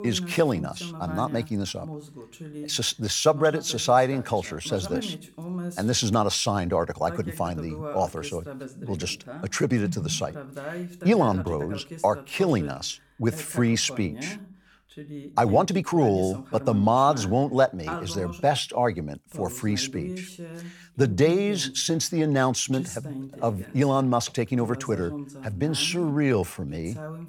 is Killing Us. I'm not making this up. The subreddit Society and Culture says this, and this is not a signed article. I couldn't find the author, so we'll just attribute it to the site. Elon bros are killing us with free speech. I want to be cruel, but the mods won't let me, is their best argument for free speech. The days since the announcement of Elon Musk taking over Twitter have been surreal for me.